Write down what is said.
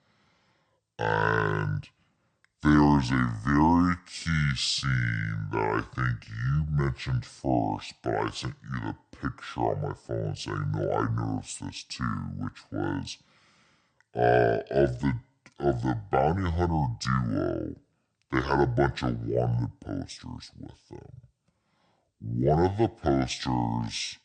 and there is a very key scene that I think you mentioned first, but I sent you the picture on my phone saying, "No, I noticed this too," which was uh, of the of the bounty hunter duo. They had a bunch of wanted posters with them. One of the posters,